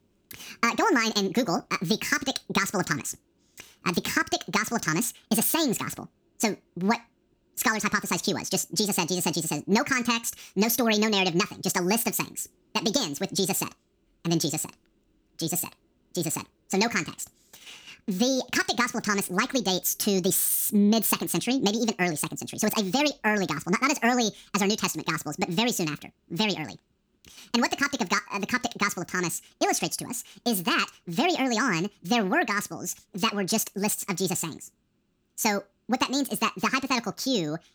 uh, go online and Google uh, the Coptic Gospel of Thomas. Uh, the Coptic Gospel of Thomas is a sayings gospel. So, what scholars hypothesized Q was just Jesus said, Jesus said, Jesus said. No context, no story, no narrative, nothing. Just a list of sayings that begins with Jesus said, and then Jesus said, Jesus said, Jesus said. Jesus said. So, no context the coptic gospel of thomas likely dates to the s- mid second century maybe even early second century so it's a very early gospel not, not as early as our new testament gospels but very soon after very early and what the coptic of Go- uh, the coptic gospel of thomas illustrates to us is that very early on there were gospels that were just lists of jesus sayings so what that means is that the hypothetical Q